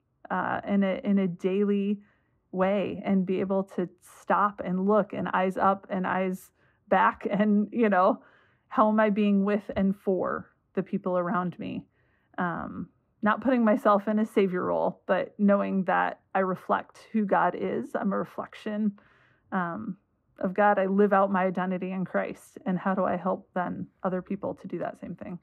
uh, in a in a daily. Way and be able to stop and look and eyes up and eyes back, and you know, how am I being with and for the people around me? Um, not putting myself in a savior role, but knowing that I reflect who God is, I'm a reflection um, of God, I live out my identity in Christ, and how do I help then other people to do that same thing?